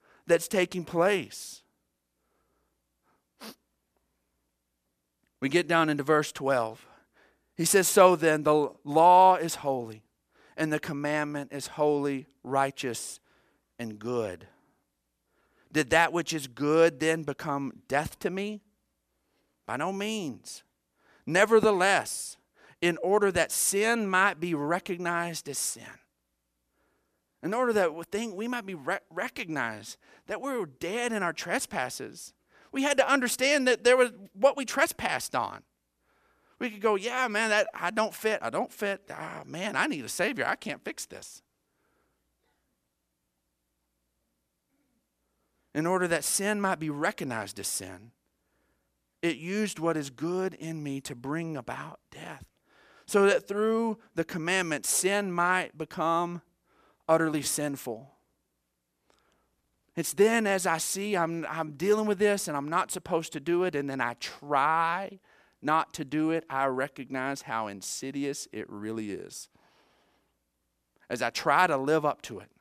that's taking place. We get down into verse 12. He says, So then, the law is holy, and the commandment is holy, righteous, and good. Did that which is good then become death to me? By no means. Nevertheless, in order that sin might be recognized as sin, in order that we might be recognized that we're dead in our trespasses we had to understand that there was what we trespassed on we could go yeah man that i don't fit i don't fit ah oh, man i need a savior i can't fix this. in order that sin might be recognized as sin it used what is good in me to bring about death so that through the commandment sin might become utterly sinful. It's then as I see I'm, I'm dealing with this and I'm not supposed to do it, and then I try not to do it, I recognize how insidious it really is. As I try to live up to it,